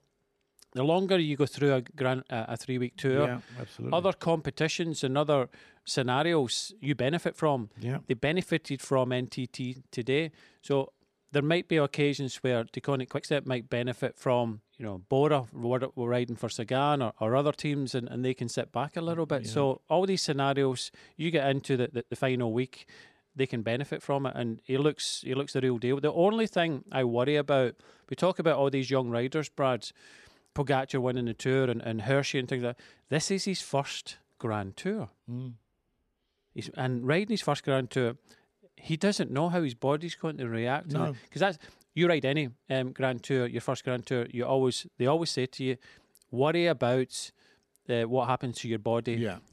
the longer you go through a, a, a three-week tour, yeah, absolutely. other competitions and other scenarios, you benefit from. Yeah. They benefited from NTT today, so there might be occasions where Deconic Quickstep might benefit from, you know, Bora riding for Sagan or, or other teams, and, and they can sit back a little bit. Yeah. So all these scenarios, you get into the, the, the final week, they can benefit from it, and it looks it looks the real deal. The only thing I worry about, we talk about all these young riders, Brad's, Pogacar winning the tour and, and Hershey and things like that. This is his first Grand Tour. Mm. He's, and riding his first Grand Tour, he doesn't know how his body's going to react to no. that. Because you ride any um, Grand Tour, your first Grand Tour, you always they always say to you, worry about uh, what happens to your body yeah,